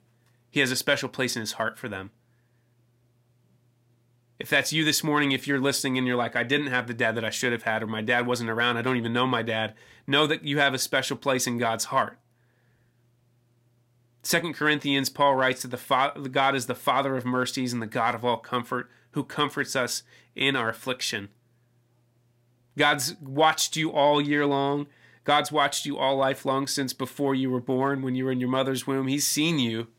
He has a special place in his heart for them. If that's you this morning, if you're listening and you're like, I didn't have the dad that I should have had, or my dad wasn't around, I don't even know my dad, know that you have a special place in God's heart. 2 corinthians paul writes that the, father, the god is the father of mercies and the god of all comfort who comforts us in our affliction god's watched you all year long god's watched you all life long since before you were born when you were in your mother's womb he's seen you